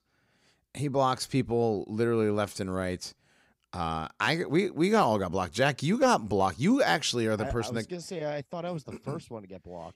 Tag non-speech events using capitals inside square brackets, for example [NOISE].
he blocks people literally left and right. Uh I, we got we all got blocked. Jack, you got blocked. You actually are the person that I, I was that, gonna say, I thought I was the [CLEARS THROAT] first one to get